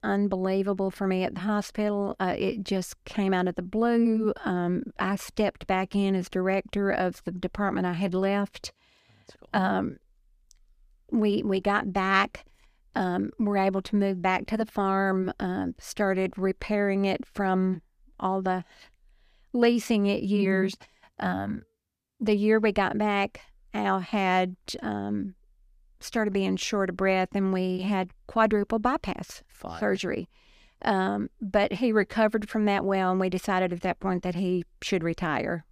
unbelievable for me at the hospital. Uh, it just came out of the blue. Um, I stepped back in as director of the department I had left. Cool. Um, we we got back, um, were able to move back to the farm, um, started repairing it from all the leasing it years. Mm-hmm. Um, the year we got back, Al had, um, started being short of breath, and we had quadruple bypass Fun. surgery. Um, but he recovered from that well, and we decided at that point that he should retire,